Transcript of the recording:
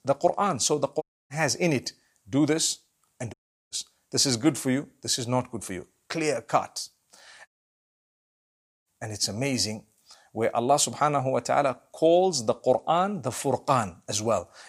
the Quran. So the Quran has in it do this and don't this. This is good for you, this is not good for you. Clear cut. and it's amazing. Where Allah subhanahu wa ta'ala calls the Quran the Furqan as well.